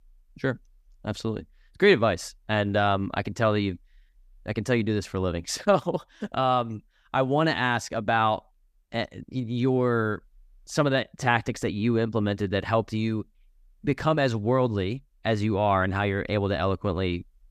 sure absolutely Great advice, and um, I can tell that you, I can tell you do this for a living. So um, I want to ask about your some of the tactics that you implemented that helped you become as worldly as you are, and how you're able to eloquently